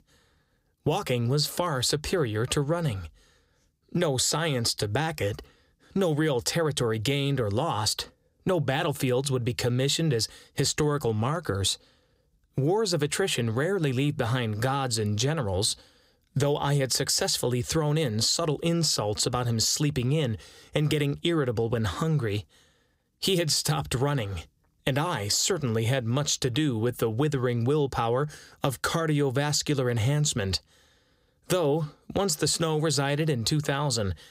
Walking was far superior to running. No science to back it, no real territory gained or lost, no battlefields would be commissioned as historical markers. Wars of attrition rarely leave behind gods and generals, though I had successfully thrown in subtle insults about him sleeping in and getting irritable when hungry. He had stopped running, and I certainly had much to do with the withering willpower of cardiovascular enhancement. Though, once the snow resided in 2000,